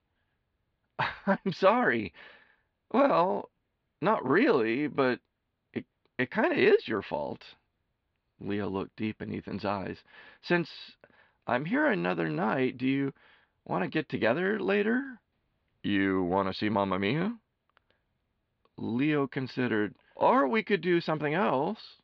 I'm sorry. Well, not really, but. It kind of is your fault. Leo looked deep in Ethan's eyes. Since I'm here another night, do you want to get together later? You want to see Mamma Mia? Leo considered. Or we could do something else.